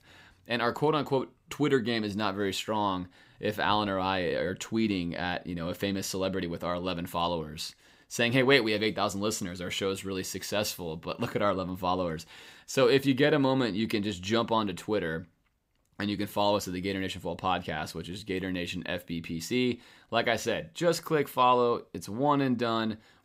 And our quote unquote Twitter game is not very strong. If Alan or I are tweeting at you know a famous celebrity with our eleven followers, saying, "Hey, wait, we have eight thousand listeners. Our show is really successful. But look at our eleven followers." So if you get a moment, you can just jump onto Twitter and you can follow us at the Gator Nation Fall Podcast, which is Gator Nation FBPc. Like I said, just click follow. It's one and done.